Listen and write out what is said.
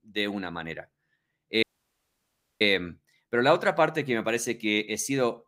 de una manera. Eh, pero la otra parte que me parece que ha sido